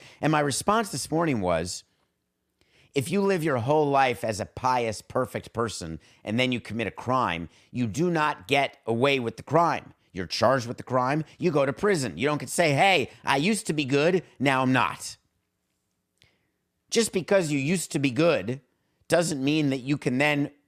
And my response this morning was if you live your whole life as a pious, perfect person and then you commit a crime, you do not get away with the crime you're charged with the crime you go to prison you don't get say hey I used to be good now I'm not just because you used to be good doesn't mean that you can then